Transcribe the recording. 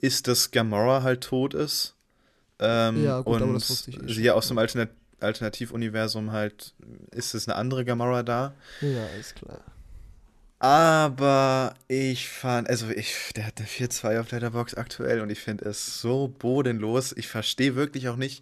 ist, dass Gamora halt tot ist. Ähm, ja, gut, Und ja eh aus dem Altern- Alternativuniversum halt ist es eine andere Gamora da. Ja, ist klar. Aber ich fand, also ich. Der hat eine 4, auf der 4-2 auf Letterbox aktuell und ich finde es so bodenlos. Ich verstehe wirklich auch nicht,